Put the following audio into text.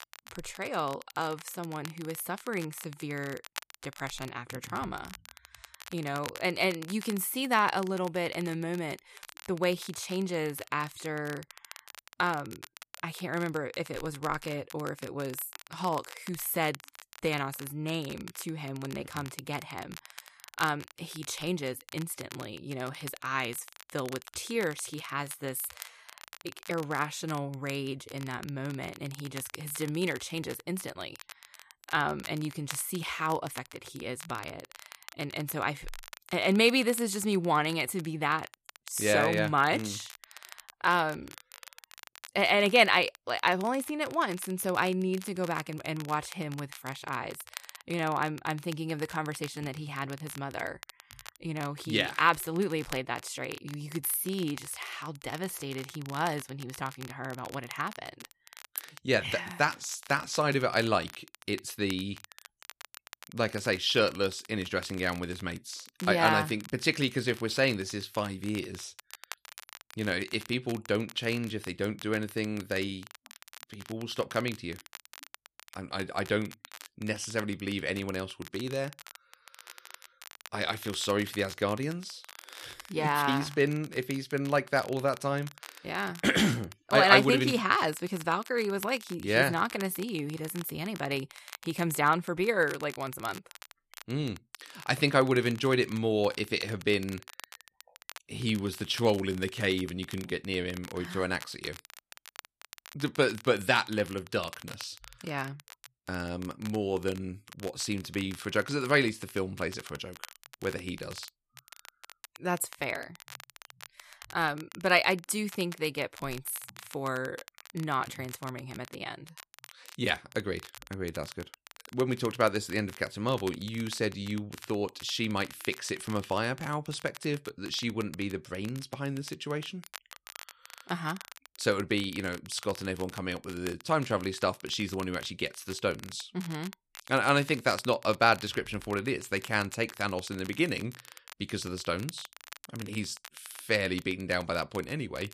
portrayal of someone who is suffering severe depression after trauma you know and and you can see that a little bit in the moment the way he changes after um i can't remember if it was rocket or if it was hulk who said thanos's name to him when they come to get him um he changes instantly you know his eyes fill with tears he has this like irrational rage in that moment and he just his demeanor changes instantly um and you can just see how affected he is by it and and so i and maybe this is just me wanting it to be that yeah, so yeah. much mm. um and again i i've only seen it once and so i need to go back and, and watch him with fresh eyes you know i'm i'm thinking of the conversation that he had with his mother you know, he yeah. absolutely played that straight. You, you could see just how devastated he was when he was talking to her about what had happened. Yeah, th- yeah, that's that side of it. I like it's the, like I say, shirtless in his dressing gown with his mates. Yeah. I, and I think particularly because if we're saying this is five years, you know, if people don't change, if they don't do anything, they people will stop coming to you. And I I don't necessarily believe anyone else would be there. I, I feel sorry for the Asgardians. Yeah, if he's been if he's been like that all that time. Yeah, oh, And I, and I, I think been... he has because Valkyrie was like, he, yeah. he's not going to see you. He doesn't see anybody. He comes down for beer like once a month. Mm. I think I would have enjoyed it more if it had been he was the troll in the cave and you couldn't get near him or he threw an axe at you. But, but that level of darkness, yeah, um, more than what seemed to be for a joke. Because at the very least, the film plays it for a joke. Whether he does. That's fair. Um, but I, I do think they get points for not transforming him at the end. Yeah, agreed. Agreed, that's good. When we talked about this at the end of Captain Marvel, you said you thought she might fix it from a firepower perspective, but that she wouldn't be the brains behind the situation. Uh-huh. So it would be, you know, Scott and everyone coming up with the time travely stuff, but she's the one who actually gets the stones. Mm-hmm. And, and I think that's not a bad description for what it is. They can take Thanos in the beginning because of the stones. I mean, he's fairly beaten down by that point anyway.